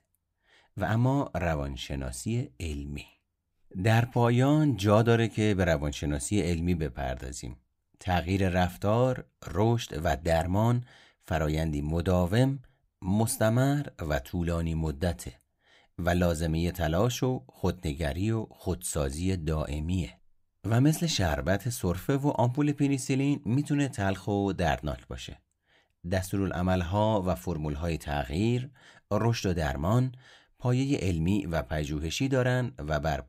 و اما روانشناسی علمی در پایان جا داره که به روانشناسی علمی بپردازیم تغییر رفتار، رشد و درمان فرایندی مداوم، مستمر و طولانی مدته و لازمه تلاش و خودنگری و خودسازی دائمیه و مثل شربت سرفه و آمپول پنیسیلین میتونه تلخ و دردناک باشه. دستورالعمل ها و فرمول های تغییر، رشد و درمان پایه علمی و پژوهشی دارند و بر